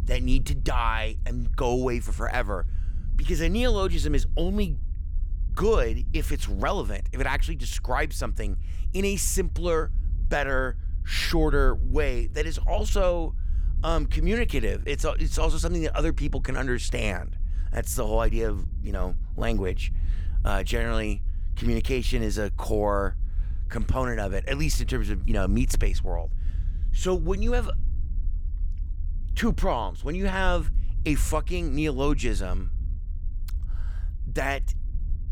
that need to die and go away for forever because a neologism is only good if it's relevant if it actually describes something in a simpler better shorter way that is also um, communicative it's, it's also something that other people can understand that's the whole idea of you know language uh, generally communication is a core component of it at least in terms of you know meat space world so when you have two problems when you have a fucking neologism that